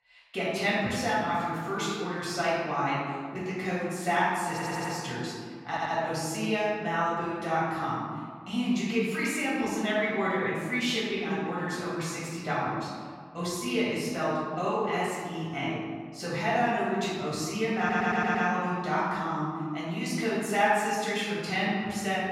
Get 10% off your first order site-wide with the code sad sisters at oseamalibu.com. And you get free samples in every order and free shipping on orders over $60. OSEA is spelled O S E A. So head on over to OSEAMalibu.com and use code SATSISTERS for